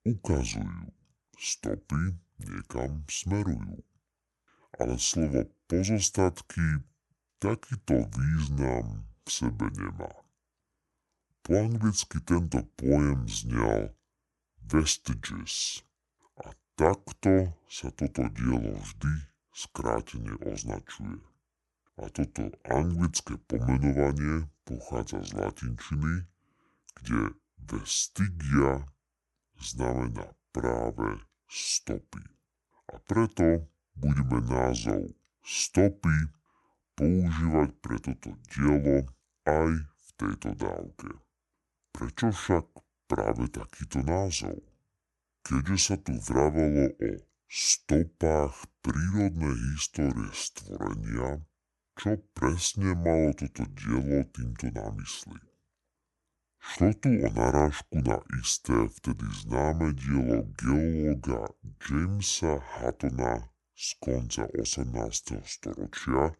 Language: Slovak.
ukazujú. Stopy niekam smerujú. Ale slovo pozostatky takýto význam v sebe nemá. Po anglicky tento pojem znel vestiges. A takto sa toto dielo vždy skrátene označuje. A toto anglické pomenovanie pochádza z latinčiny, kde vestigia znamená práve stopy. A preto budeme názov stopy používať pre toto dielo aj v tejto dávke. Prečo však práve takýto názov? Keďže sa tu vrávalo o stopách prírodnej histórie stvorenia, čo presne malo toto dielo týmto na mysli? Šlo tu o narážku na isté vtedy známe dielo geológa Jamesa Hattona z konca 18. storočia,